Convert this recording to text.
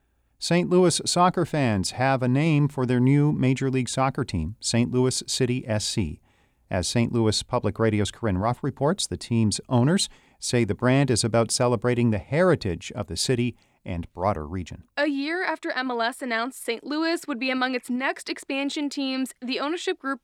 St. Louis soccer fans have a name for their new Major League Soccer team, St. Louis City SC. As St. Louis Public Radio's Corinne Ruff reports, the team's owners say the brand is about celebrating the heritage of the city. And broader region. A year after MLS announced St. Louis would be among its next expansion teams, the ownership group